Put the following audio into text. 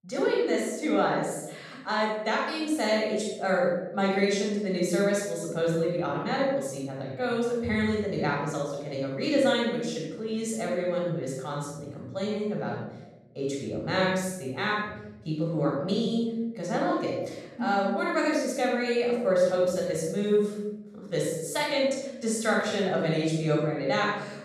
doing this to us. Uh, that being said, H- or migration to the new service will supposedly be automatic. We'll see how that goes. Apparently, the new app is also getting a redesign, which should please everyone who is constantly complaining about HBO Max, the app, people who aren't me, because I like it. Uh, Warner Brothers Discovery, of course, hopes that this move this second destruction of an hbo branded app